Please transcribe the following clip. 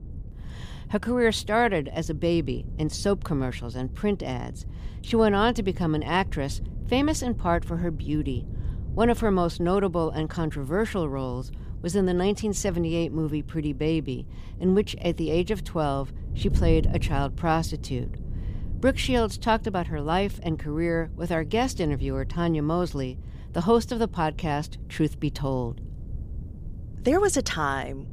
Her career started as a baby in soap commercials and print ads. She went on to become an actress, famous in part for her beauty. One of her most notable and controversial roles was in the 1978 movie Pretty Baby, in which, at the age of 12, she played a child prostitute. Brooke Shields talked about her life and career with our guest interviewer, Tanya Mosley, the host of the podcast Truth Be Told. There was a time